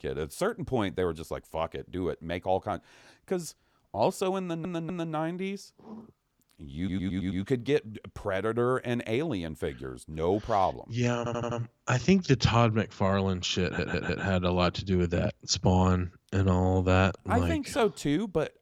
At a certain point, they were just like, fuck it, do it, make all kinds. Con- because also in the 90s, you could get Predator and Alien figures, no problem. Yeah, I think the Todd McFarlane shit had a lot to do with that, Spawn and all that. I like- think so too, but